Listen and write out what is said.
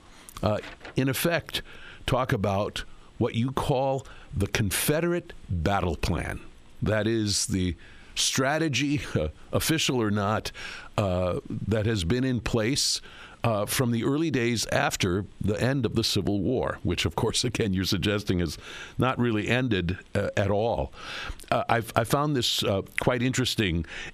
in effect, talk about what you call the Confederate battle plan. That is the strategy, uh, official or not, uh, that has been in place uh, from the early days after the end of the Civil War, which, of course, again, you're suggesting has not really ended uh, at all. Uh, i I found this uh, quite interesting,